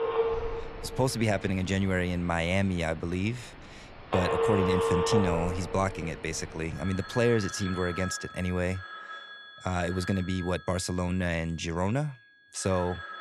Supposed to be happening in January in Miami, I believe. But according to Infantino, he's blocking it. Basically, I mean, the players it seemed were against it anyway. Uh, it was going to be what Barcelona and Girona. So,